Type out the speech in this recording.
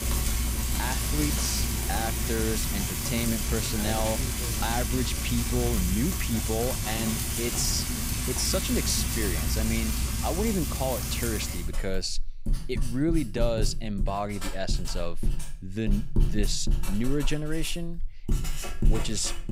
athletes, actors, entertainment personnel, average people. average people, new people. And it's it's such an experience. I mean, I wouldn't even call it touristy because it really does embody the essence of. Then this newer generation, which is